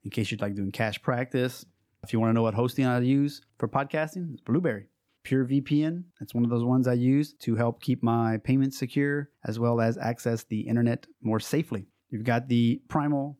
in case you'd like doing cash practice. If you want to know what hosting I use for podcasting, it's Blueberry. Pure VPN. It's one of those ones I use to help keep my payments secure as well as access the internet more safely. You've got the primal